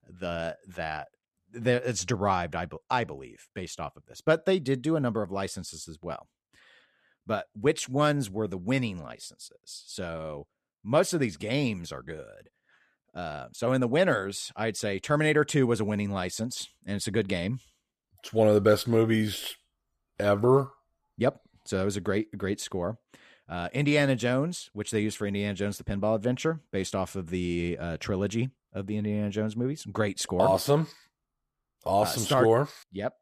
the that, that it's derived, I, I believe, based off of this. But they did do a number of licenses as well. But which ones were the winning licenses? So most of these games are good. Uh, so in the winners, I'd say Terminator Two was a winning license, and it's a good game. It's one of the best movies ever. Yep. So that was a great, great score. Uh, Indiana Jones, which they use for Indiana Jones: The Pinball Adventure, based off of the uh, trilogy of the Indiana Jones movies. Great score. Awesome. Awesome uh, Star- score. Yep.